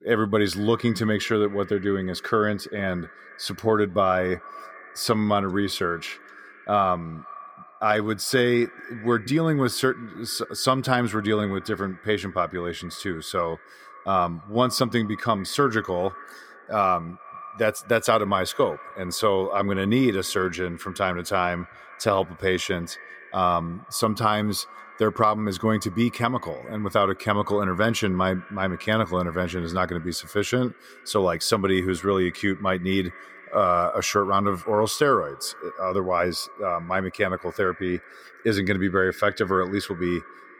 everybody's looking to make sure that what they're doing is current and supported by some amount of research um, i would say we're dealing with certain sometimes we're dealing with different patient populations too so um, once something becomes surgical um, that's, that's out of my scope and so i'm going to need a surgeon from time to time to help a patient um, sometimes their problem is going to be chemical. And without a chemical intervention, my my mechanical intervention is not going to be sufficient. So like somebody who's really acute might need uh, a short round of oral steroids. Otherwise, uh, my mechanical therapy isn't going to be very effective, or at least will be